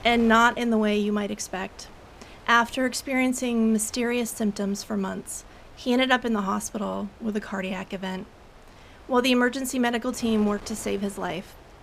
and not in the way you might expect. After experiencing mysterious symptoms for months, he ended up in the hospital with a cardiac event. While the emergency medical team worked to save his life,